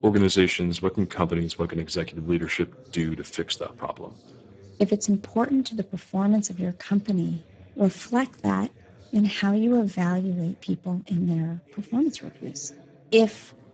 organizations, what can companies, what can executive leadership do to fix that problem? If it's important to the performance of your company, reflect that in how you evaluate people in their performance reviews. If